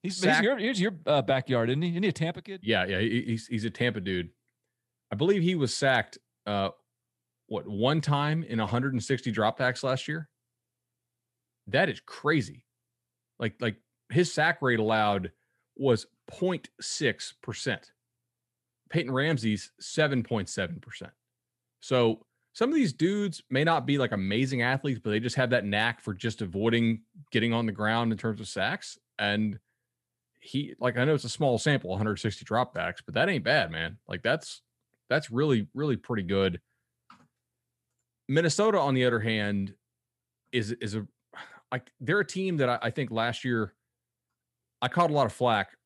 he's, sack- he's your, here's your uh, backyard, isn't he? Isn't he a Tampa kid? Yeah, yeah, he, he's, he's a Tampa dude. I believe he was sacked, uh, what one time in 160 dropbacks last year. That is crazy. Like like his sack rate allowed was 06 percent. Peyton Ramsey's seven point seven percent. So some of these dudes may not be like amazing athletes but they just have that knack for just avoiding getting on the ground in terms of sacks and he like i know it's a small sample 160 dropbacks but that ain't bad man like that's that's really really pretty good minnesota on the other hand is is a like they're a team that I, I think last year i caught a lot of flack